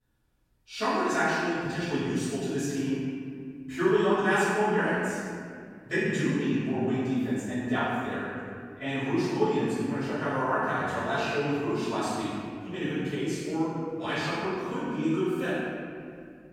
Schumpert is actually potentially useful to this team purely on the basketball merits. They do need more wing defense and depth there. And Roosh Williams, if you want to check out our archives, our last show with Roosh last week, he made a good case for why Shumpert could be a good fit.